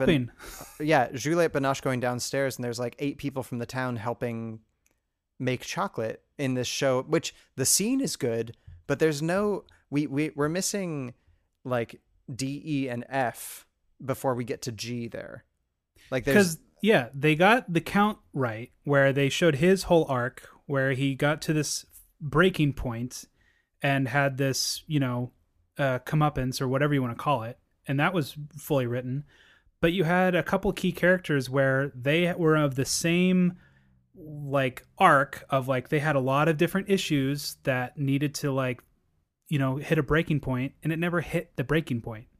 B- yeah, Juliet Banache going downstairs and there's like eight people from the town helping make chocolate in this show, which the scene is good, but there's no we, we we're missing like D, E, and F before we get to G there. Because like yeah, they got the count right where they showed his whole arc where he got to this breaking point and had this, you know, uh, comeuppance or whatever you want to call it. And that was fully written, but you had a couple key characters where they were of the same like arc of like they had a lot of different issues that needed to like you know hit a breaking point, and it never hit the breaking point.